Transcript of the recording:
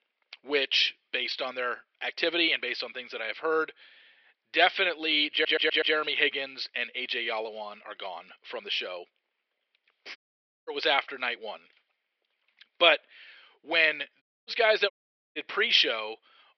which, based on their activity and based on things that I have heard, definitely Jeremy Higgins and AJ Yalawan are gone from the show. Pretty sure it was after night one but when those guys that eliminated pre-show